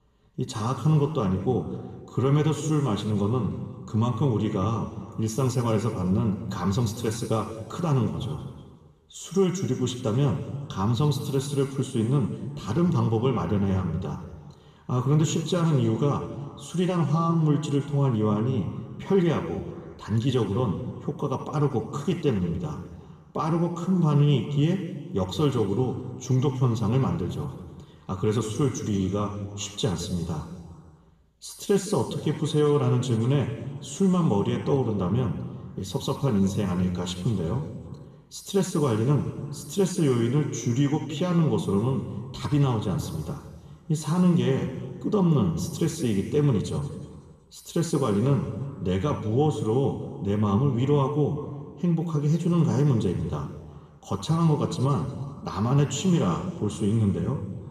자학하는 것도 아니고 그럼에도 술을 마시는 것은 그만큼 우리가 일상생활에서 받는 감성 스트레스가 크다는 거죠. 술을 줄이고 싶다면 감성 스트레스를 풀수 있는 다른 방법을 마련해야 합니다. 아, 그런데 쉽지 않은 이유가 술이란 화학물질을 통한 이완이 편리하고 단기적으로 효과가 빠르고 크기 때문입니다. 빠르고 큰 반응이 있기에 역설적으로 중독 현상을 만들죠. 아, 그래서 술을 줄이기가 쉽지 않습니다. 스트레스 어떻게 푸세요 라는 질문에 술만 머리에 떠오른다면 섭섭한 인생 아닐까 싶은데요. 스트레스 관리는 스트레스 요인을 줄이고 피하는 것으로는 답이 나오지 않습니다. 사는 게 끝없는 스트레스이기 때문이죠. 스트레스 관리는 내가 무엇으로 내 마음을 위로하고 행복하게 해주는가의 문제입니다. 거창한 것 같지만 나만의 취미라 볼수 있는데요.